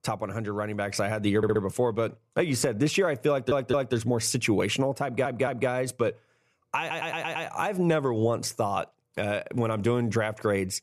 top one hundred running backs I had the year before. But like you said, this year, I feel like there's more situational type guys, but i I've never once thought uh, when I'm doing draft grades,